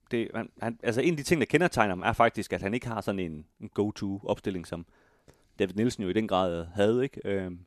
det, han, altså en af de ting, der kendetegner ham, er faktisk, at han ikke har sådan en, en go-to opstilling, som David Nielsen jo i den grad havde, ikke?